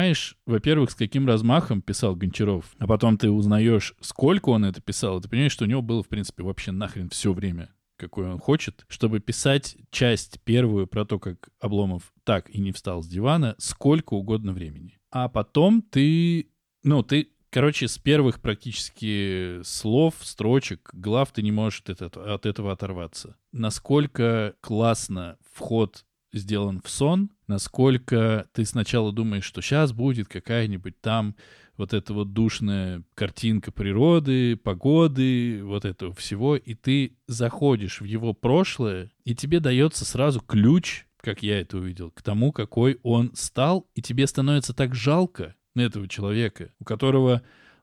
во-первых, с каким размахом писал Гончаров, а потом ты узнаешь, сколько он это писал, и ты понимаешь, что у него было, в принципе, вообще нахрен все время, какое он хочет, чтобы писать часть первую про то, как Обломов так и не встал с дивана, сколько угодно времени. А потом ты, ну, ты, короче, с первых практически слов, строчек, глав ты не можешь от этого оторваться. Насколько классно вход сделан в сон насколько ты сначала думаешь, что сейчас будет какая-нибудь там вот эта вот душная картинка природы, погоды, вот этого всего, и ты заходишь в его прошлое, и тебе дается сразу ключ, как я это увидел, к тому, какой он стал, и тебе становится так жалко этого человека, у которого